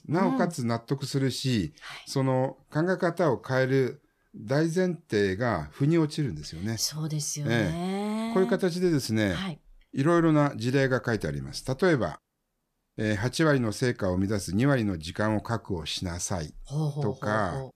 す、うん。なおかつ納得するし、うんはい、その考え方を変える大前提が腑に落ちるんですよね。そうですよね,ね。こういう形でですね、はい、いろいろな事例が書いてあります。例えば、8割の成果を目指す2割の時間を確保しなさいとか、ほうほうほう